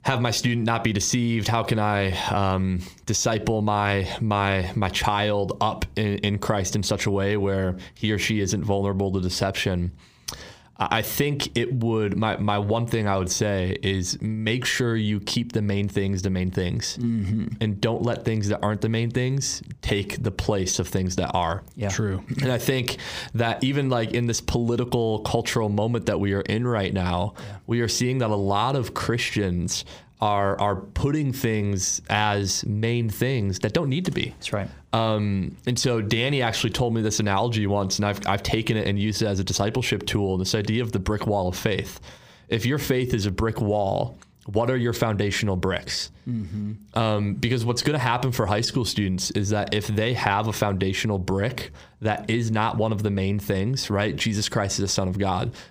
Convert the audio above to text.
have my student not be deceived? How can I um disciple my my my child up in in Christ in such a way where he or she isn't vulnerable to deception? I think it would. My, my one thing I would say is make sure you keep the main things the main things, mm-hmm. and don't let things that aren't the main things take the place of things that are. Yeah. True. And I think that even like in this political cultural moment that we are in right now, yeah. we are seeing that a lot of Christians are are putting things as main things that don't need to be. That's right. Um, and so Danny actually told me this analogy once, and I've I've taken it and used it as a discipleship tool. This idea of the brick wall of faith. If your faith is a brick wall, what are your foundational bricks? Mm-hmm. Um, because what's going to happen for high school students is that if they have a foundational brick that is not one of the main things, right? Jesus Christ is the Son of God.